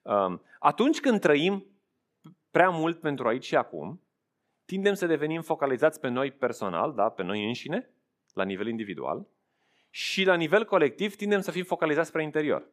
Atunci când trăim prea mult pentru aici și acum, tindem să devenim focalizați pe noi personal, da? pe noi înșine, la nivel individual, și la nivel colectiv, tindem să fim focalizați spre interior.